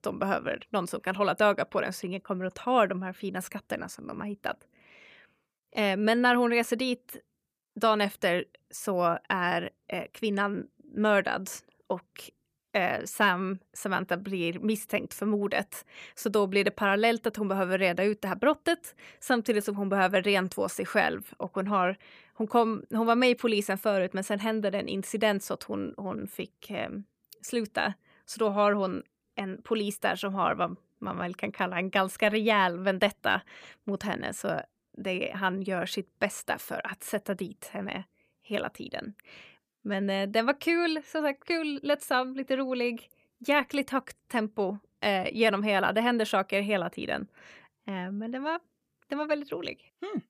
de behöver någon som kan hålla ett öga på den. Så ingen kommer att tar de här fina skatterna som de har hittat. Men när hon reser dit, dagen efter, så är kvinnan mördad och Sam Samantha blir misstänkt för mordet. Så då blir det parallellt att hon behöver reda ut det här brottet, samtidigt som hon behöver rentvå sig själv. Och hon, har, hon, kom, hon var med i polisen förut, men sen hände det en incident så att hon, hon fick eh, sluta. Så då har hon en polis där som har vad man väl kan kalla en ganska rejäl vendetta mot henne. Så det, han gör sitt bästa för att sätta dit henne hela tiden. Men eh, den var kul, så kul, lättsam, lite rolig. Jäkligt högt tempo eh, genom hela, det händer saker hela tiden. Eh, men den var, den var väldigt rolig. Mm.